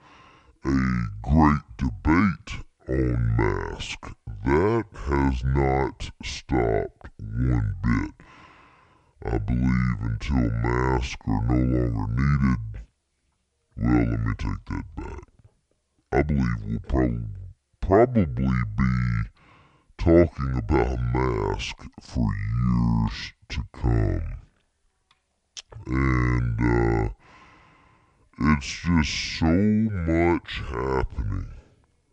a great debate on mask that has not stopped one bit. I believe until masks are no longer needed. Well, let me take that back. I believe we'll probably probably be talking about a mask for years to come and uh, it's just so much happening